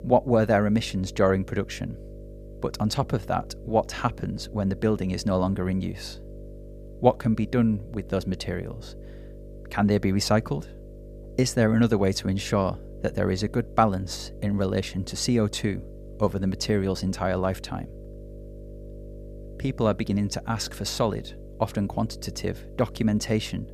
What were their emissions during production? But on top of that, what happens when the building is no longer in use? What can be done with those materials? Can they be recycled? Is there another way to ensure that there is a good balance in relation to CO2 over the material's entire lifetime? People are beginning to ask for solid, often quantitative, documentation